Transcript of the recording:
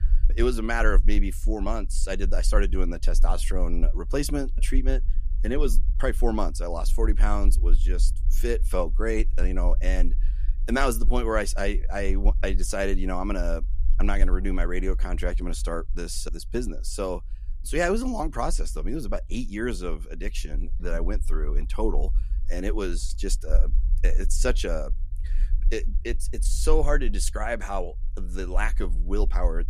it was a matter of maybe four months. I did, I started doing the testosterone replacement treatment, and it was probably four months. I lost forty pounds, was just fit, felt great, you know, and and that was the point where I I I, I decided, you know, I'm gonna, I'm not gonna renew my radio contract. I'm gonna start this this business. So, so yeah, it was a long process though. I mean, it was about eight years of addiction that I went through in total, and it was just a, it's such a. It, it's it's so hard to describe how the lack of willpower